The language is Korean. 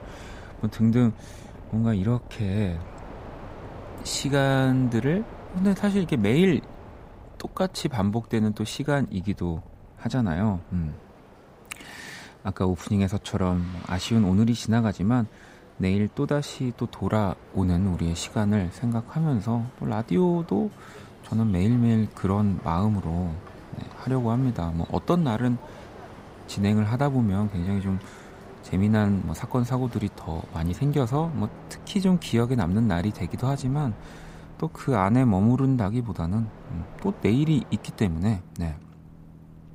등등 뭔가 이렇게 시간들을 근데 사실 이렇게 매일 똑같이 반복되는 또 시간이기도 하잖아요. 음. 아까 오프닝에서처럼 아쉬운 오늘이 지나가지만 내일 또 다시 또 돌아오는 우리의 시간을 생각하면서 또 라디오도 저는 매일매일 그런 마음으로 하려고 합니다. 뭐 어떤 날은 진행을 하다 보면 굉장히 좀 재미난 뭐 사건, 사고들이 더 많이 생겨서, 뭐, 특히 좀 기억에 남는 날이 되기도 하지만, 또그 안에 머무른다기 보다는, 음, 또 내일이 있기 때문에, 네.